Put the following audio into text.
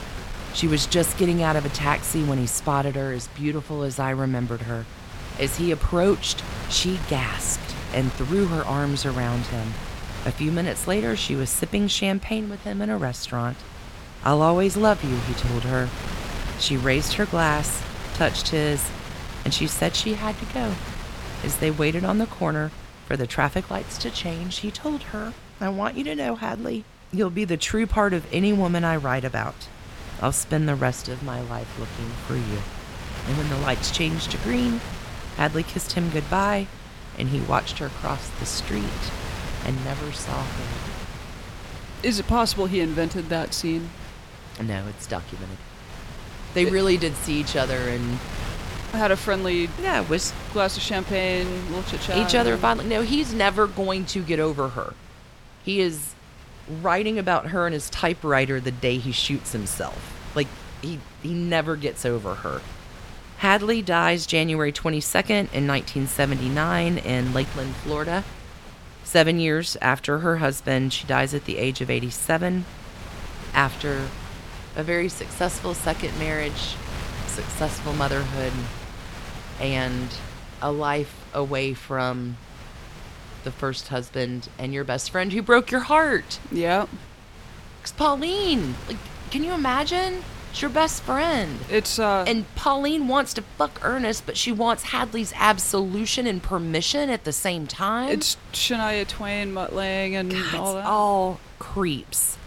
She was just getting out of a taxi when he spotted her, as beautiful as I remembered her. As he approached, she gasped and threw her arms around him. A few minutes later, she was sipping champagne with him in a restaurant. I'll always love you, he told her. She raised her glass, touched his, and she said she had to go. As they waited on the corner for the traffic lights to change, he told her, I want you to know, Hadley, you'll be the true part of any woman I write about. I'll spend the rest of my life looking for you. And when the lights changed to green, Hadley kissed him goodbye and he watched her cross the street and never saw her again. Is it possible he invented that scene? No, it's documented. They it, really did see each other and had a friendly yeah, whisk, glass of champagne, a little chit chat. Each other and- finally. No, he's never going to get over her. He is writing about her and his typewriter the day he shoots himself. Like he he never gets over her. Hadley dies January 22nd in 1979 in Lakeland, Florida, 7 years after her husband she dies at the age of 87 after a very successful second marriage, successful motherhood and a life away from the first husband and your best friend who broke your heart. Yeah. Because Pauline, like, can you imagine? It's your best friend. It's uh. And Pauline wants to fuck Ernest, but she wants Hadley's absolution and permission at the same time. It's Shania Twain Mutt Lang, and God, all it's that. All creeps.